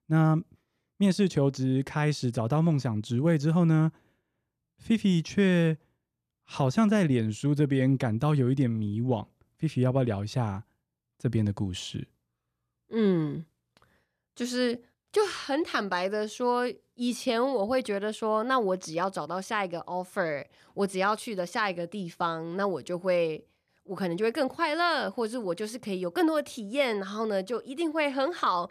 那面试求职开始，找到梦想职位之后呢，菲菲却好像在脸书这边感到有一点迷惘。菲菲要不要聊一下这边的故事？嗯，就是就很坦白的说，以前我会觉得说，那我只要找到下一个 offer，我只要去的下一个地方，那我就会。我可能就会更快乐，或者是我就是可以有更多的体验，然后呢，就一定会很好